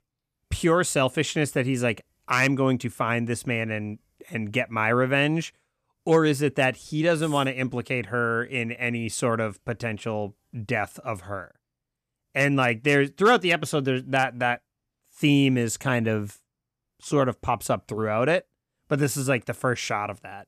pure selfishness that he's like i'm going to find this man and and get my revenge or is it that he doesn't want to implicate her in any sort of potential death of her and like there's throughout the episode there's that that theme is kind of sort of pops up throughout it but this is like the first shot of that